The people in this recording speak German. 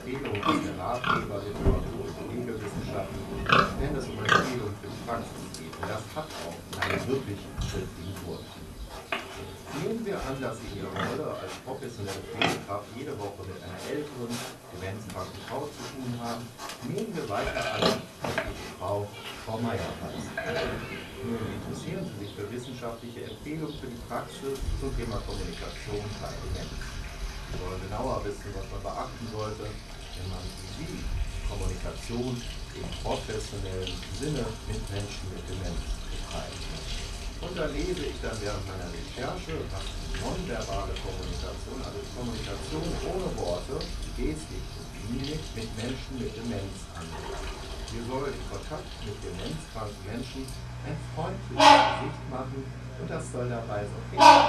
aus der Ratgeberliteratur und Pflegewissenschaft, wenn es um Empfehlungen für die Praxis geht, und das hat auch einen wirklich triftigen Grund. Nehmen wir an, dass Sie in Ihrer Rolle als professionelle Pflegekraft jede Woche mit einer älteren, demenzkranken Frau zu tun haben, nehmen wir weiter an, dass diese Frau Frau Meyer heißt. Nun interessieren Sie sich für wissenschaftliche Empfehlungen für die Praxis zum Thema Kommunikation bei Demenz. Sie wollen genauer wissen, was man beachten sollte, wenn man, wie Sie, Kommunikation im professionellen Sinne mit Menschen mit Demenz betreiben möchte. Und da lese ich dann während meiner Recherche, was die nonverbale Kommunikation, also die Kommunikation ohne Worte, die Gestik und die Mimik mit Menschen mit Demenz anbelangt. Wir sollen im Kontakt mit demenzkranken Menschen ein freundliches Gesicht machen und das soll dabei so echt